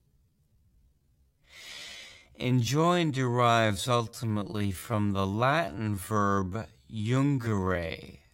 Enjoin derives ultimately from the Latin verb jungere,